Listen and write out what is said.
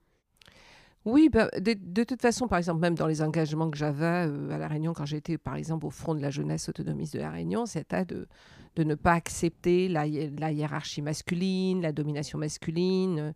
Oui, bah, de, de toute façon, par exemple, même dans les engagements que j'avais euh, à la Réunion, quand j'étais, par exemple, au front de la jeunesse autonomiste de la Réunion, c'était de, de ne pas accepter la, la hiérarchie masculine, la domination masculine.